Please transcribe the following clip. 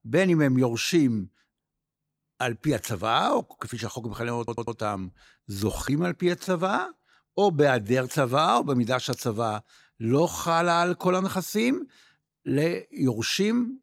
בין אם הם יורשים על פי הצבא, או כפי שהחוק מכנה אותם, זוכים על פי הצבא, או בהיעדר צבא, או במידה שהצבא לא חל על כל הנכסים, ליורשים